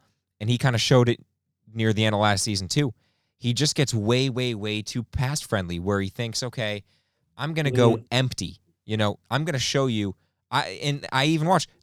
and he kind of showed it near the end of last season too he just gets way, way, way too pass friendly where he thinks, okay, I'm gonna go empty. You know, I'm gonna show you. I and I even watch